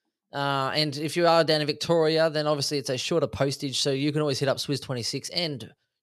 and if you are down in Victoria then obviously it's a shorter postage so you can always hit up Swiss 26 and